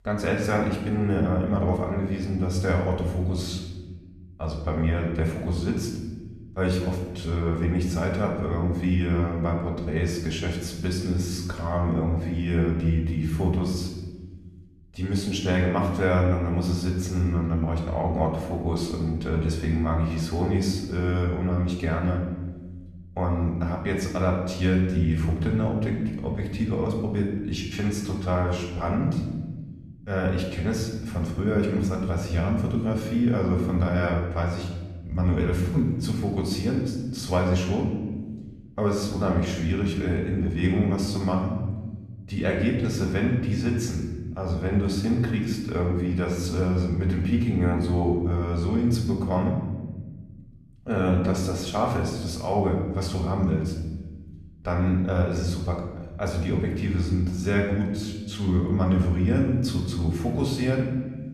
ganz ehrlich sagen, ich bin äh, immer darauf angewiesen, dass der Autofokus, also bei mir der Fokus sitzt weil ich oft äh, wenig Zeit habe, irgendwie äh, bei Porträts, Geschäfts, Business, Kram, irgendwie äh, die, die Fotos, die müssen schnell gemacht werden und dann muss es sitzen und dann brauche ich einen Augen-Auto-Fokus und äh, deswegen mag ich die Sony's äh, unheimlich gerne und habe jetzt adaptiert die vogtländer objektive ausprobiert. Ich finde es total spannend. Äh, ich kenne es von früher, ich mache seit 30 Jahren Fotografie, also von daher weiß ich... Manuell zu fokussieren, das weiß ich schon. Aber es ist unheimlich schwierig, in Bewegung was zu machen. Die Ergebnisse, wenn die sitzen, also wenn du es hinkriegst, irgendwie das mit dem Peaking und so, so hinzubekommen, dass das scharf ist, das Auge, was du haben willst, dann ist es super. Also die Objektive sind sehr gut zu manövrieren, zu, zu fokussieren.